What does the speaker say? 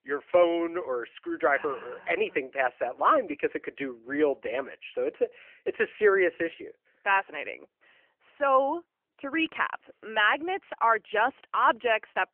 your phone or screwdriver or anything past that line because it could do real damage. So it's a, it's a serious issue. Fascinating. So to recap, magnets are just objects that